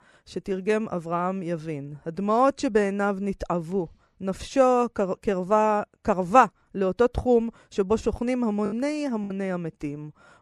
שתרגם אברהם יבין. הדמעות שבעיניו נתעבו, נפשו קר... קרבה... קרבה לאותו תחום שבו שוכנים המוני המוני המתים.